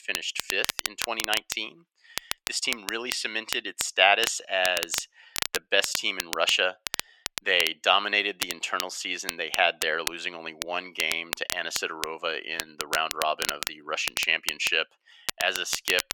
finished fifth in 2019. This team really cemented its status as. The best team in Russia. They dominated the internal season they had there, losing only one game to Anna Sidorova in the round robin of the Russian championship. As a skip,